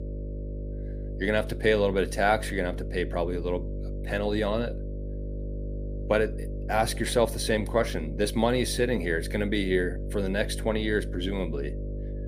going to have to pay a little bit of tax you're going to have to pay probably a little penalty on it but it, ask yourself the same question this money is sitting here it's going to be here for the next 20 years presumably